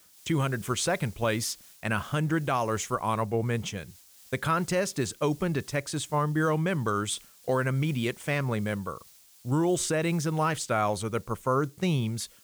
$200 for second place and $100 for honorable mention the contest is open to texas farm bureau members or an immediate family member rural settings and lifestyles are the preferred themes